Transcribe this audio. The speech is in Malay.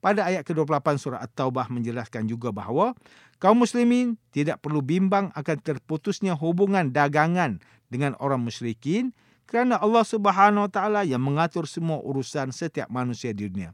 Pada ayat ke-28 surah At-Taubah menjelaskan juga bahawa kaum muslimin tidak perlu bimbang akan terputusnya hubungan dagangan dengan orang musyrikin kerana Allah Subhanahu wa taala yang mengatur semua urusan setiap manusia di dunia.